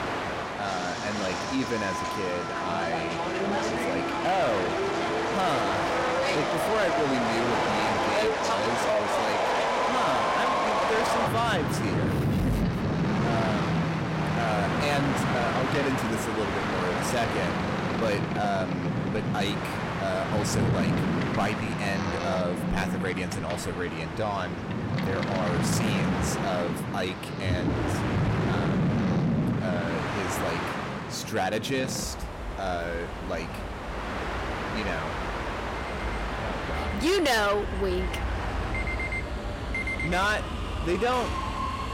Uh, and like even as a kid, I was like, oh, huh like before I really knew what being gay was, I was like, Huh. I'm. You know. There's some vibes here. mm-hmm. Um. Uh. And uh, I'll get into this a little bit more in a second. But um. But Ike. Uh. Also like by the end of Path of Radiance and also Radiant Dawn, there are scenes of Ike and um. Uh. His like strategist. Uh. Like. You know. Oh God. You know. Wink. Not they don't